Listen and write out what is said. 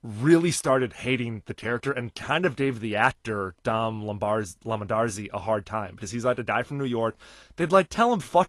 really started hating the character and kind of gave the actor dom lambardzi Lombard- a hard time because he's like to die from new york they'd like tell him